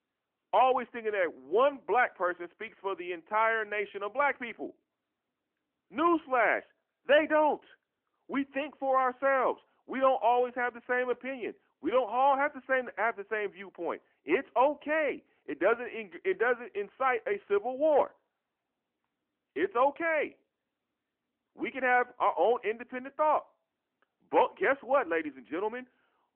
always thinking that one black person speaks for the entire nation of black people. Newsflash. They don't we think for ourselves we don't always have the same opinion we don't all have the same have the same viewpoint it's okay it doesn't, ing- it doesn't incite a civil war it's okay we can have our own independent thought but guess what ladies and gentlemen